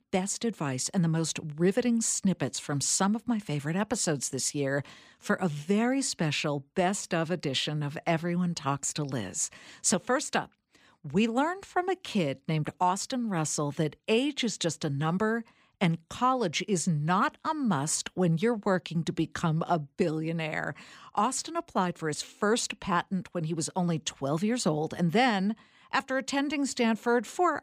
best advice and the most riveting snippets from some of my favorite episodes this year for a very special, best of edition of Everyone Talks to Liz. So, first up, we learned from a kid named Austin Russell that age is just a number. And college is not a must when you're working to become a billionaire. Austin applied for his first patent when he was only 12 years old. And then, after attending Stanford for